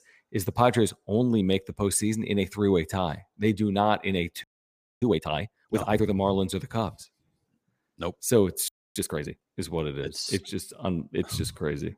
Is the Padres only make the postseason in a three way tie? They do not in a two way tie with no. either the Marlins or the Cubs. Nope. So it's just crazy, is what it is. It's, it's just um, It's um, just crazy.